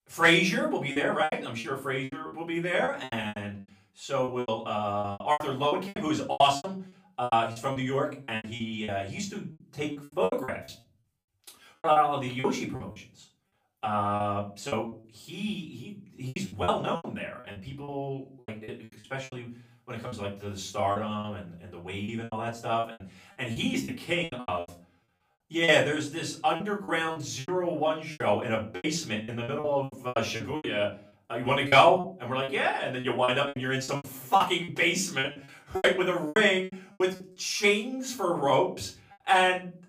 Frazier will be there, right? I'm sure Fraser will be there, and so will uh, Arthur Lowenkamp, who is awesome. Uh, he's from New York, and he uh, he used to take photographs for all of the Yoshi promotions. Uh, so he, he, he's well known there and people like, it, especially when it comes to like, the stardom and, and the wave and all that stuff. And, and he's the king of, yeah, there's this underground zero one show in a basement in the middle of uh, Shibuya. Uh, you want to go? And we're like, yeah. And then you wind up and you're in some fucking basement, right? With a ring with chains for ropes and